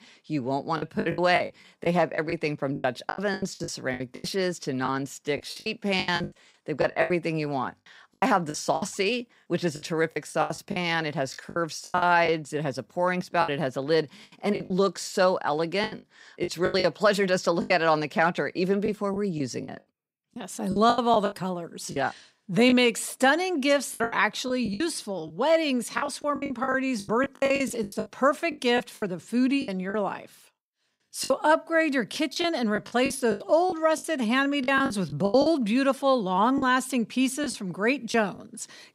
you won't want to put it away. They have everything from Dutch ovens to ceramic dishes to non stick sheet pans. They've got everything you want. I have the Saucy, which is a terrific saucepan. It has curved sides, it has a pouring spout, it has a lid, and it looks so elegant. It's really a pleasure just to look at it on the counter, even before we're using it. Yes, I love all the colors. Yeah. They make stunning gifts that are actually useful weddings, housewarming parties, birthdays. It's the perfect gift for the foodie in your life. So, upgrade your kitchen and replace those old, rusted hand me downs with bold, beautiful, long lasting pieces from Great Jones.